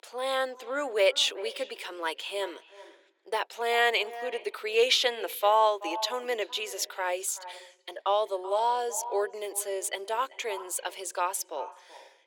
plan through which we could become like Him. That plan included the creation, the fall, the atonement of Jesus Christ, and all the laws, ordinances, and doctrines of His gospel.